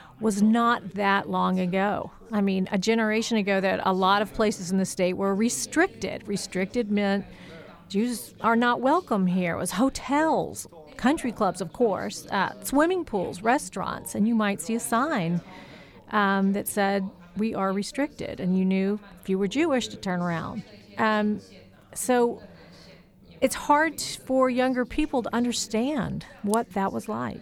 was not that long ago i mean a generation ago that a lot of places in the state were restricted restricted meant jews are not welcome here it was hotels country clubs of course uh, swimming pools restaurants and you might see a sign um, that said we are restricted and you knew if you were jewish to turn around um, so it's hard for younger people to understand what that was